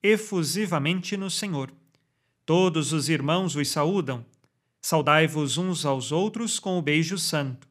efusivamente no Senhor. Todos os irmãos vos saúdam, saudai-vos uns aos outros com o beijo santo.